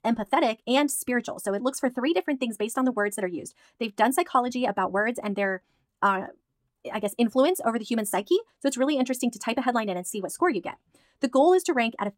empathetic and spiritual. So it looks for three different things based on the words that are used. They've done psychology about words and their uh I guess influence over the human psyche. So it's really interesting to type a headline in and see what score you get. The goal is to rank at a